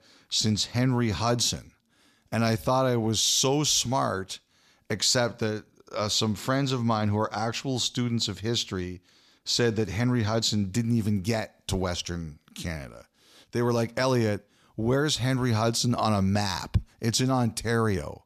since Henry Hudson. And I thought I was so smart except that uh, some friends of mine who are actual students of history said that Henry Hudson didn't even get to Western Canada. They were like, Elliot, where's Henry Hudson on a map? It's in Ontario.